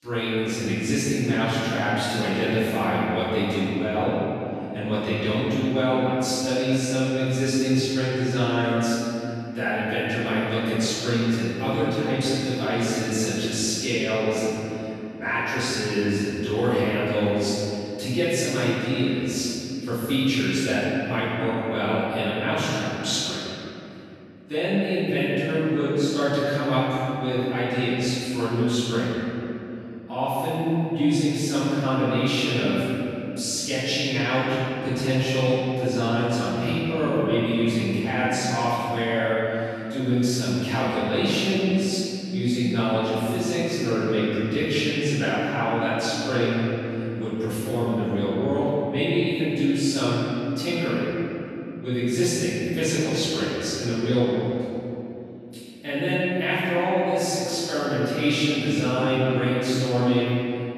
and existing mousetraps to identify what they do well and what they don't do well, might study some existing spring designs. That inventor might look at springs in other types of devices, such as scales and mattresses and door handles, to get some ideas for features that might work well in a mousetrap spring. Then the inventor would start to come up with ideas for a new spring, often using some combination of sketching out. Potential designs on paper, or maybe using CAD software, doing some calculations, using knowledge of physics in order to make predictions about how that spring would perform in the real world, maybe even do some tinkering with existing physical springs in the real world. And then, after all of this experimentation, design, brainstorming,